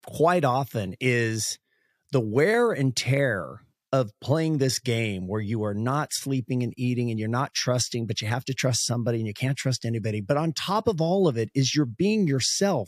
quite often is the wear and tear. Of playing this game where you are not sleeping and eating and you're not trusting, but you have to trust somebody and you can't trust anybody. But on top of all of it is you're being